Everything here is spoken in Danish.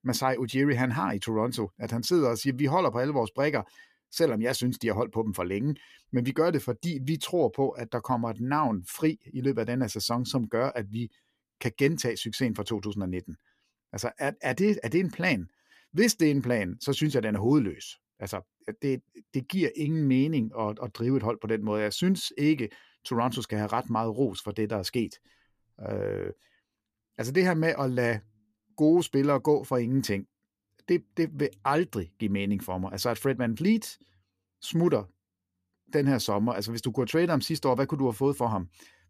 Masai Ujiri, han har i Toronto, at han sidder og siger, vi holder på alle vores brækker, selvom jeg synes, de har holdt på dem for længe. Men vi gør det, fordi vi tror på, at der kommer et navn fri i løbet af denne sæson, som gør, at vi kan gentage succesen fra 2019. Altså, er, er, det, er det en plan? Hvis det er en plan, så synes jeg, den er hovedløs. Altså, det, det giver ingen mening at, at drive et hold på den måde. Jeg synes ikke, Toronto skal have ret meget ros for det, der er sket. Øh, altså, det her med at lade gode spillere gå for ingenting, det, det vil aldrig give mening for mig. Altså, at Fred Van Vliet smutter den her sommer. Altså, hvis du kunne have ham sidste år, hvad kunne du have fået for ham?